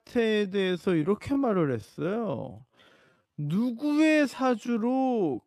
대해서 이렇게 말을 했어요. 누구의 사주로